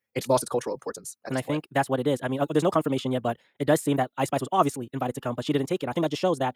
It's lost its cultural importance, at and this I point. think that's what it is. I mean, uh, there's no confirmation yet, but it does seem that Ice Spice was obviously invited to come, but she didn't take it. I think that just shows that